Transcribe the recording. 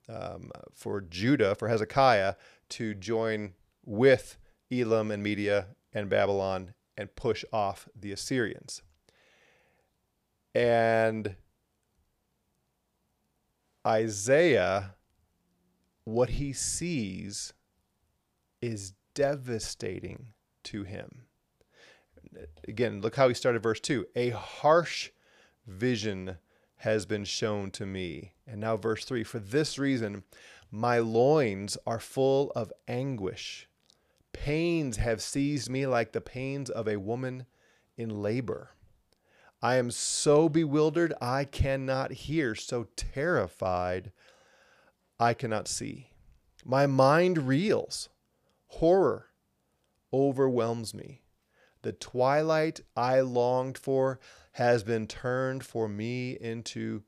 um, for judah for hezekiah to join with elam and media and babylon and push off the assyrians and isaiah what he sees is devastating to him again look how he started verse 2 a harsh vision has been shown to me. And now, verse three for this reason, my loins are full of anguish. Pains have seized me like the pains of a woman in labor. I am so bewildered I cannot hear, so terrified I cannot see. My mind reels, horror overwhelms me. The twilight I longed for has been turned for me into